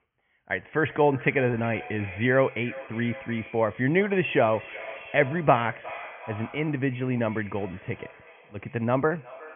All right, the first golden ticket of the night is 08334. If you're new to the show, every box has an individually numbered golden ticket. Look at the number.